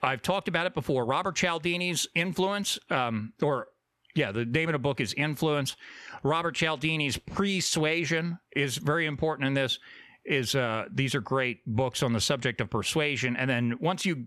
I've talked about it before. Robert Cialdini's influence, um, or yeah, the name of the book is Influence. Robert Cialdini's persuasion is very important in this is uh these are great books on the subject of persuasion and then once you